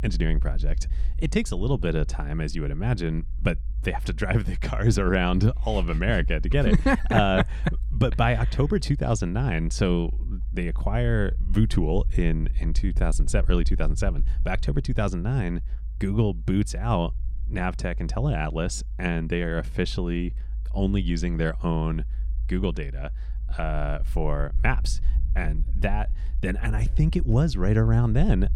engineering project. It takes a little bit of time, as you would imagine, but they have to drive their cars around all of america to get it uh, but by october 2009 so they acquire Vutool in in 2007 early 2007 by october 2009 google boots out navtech and teleatlas and they are officially only using their own google data uh for maps and that then and i think it was right around then